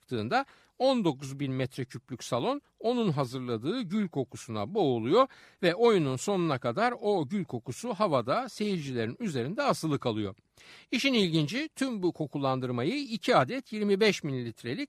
19 bin metreküplük salon onun hazırladığı gül kokusuna boğuluyor ve oyunun sonuna kadar o gül kokusu havada seyircilerin üzerinde asılı kalıyor. İşin ilginci tüm bu kokulandırmayı 2 adet 25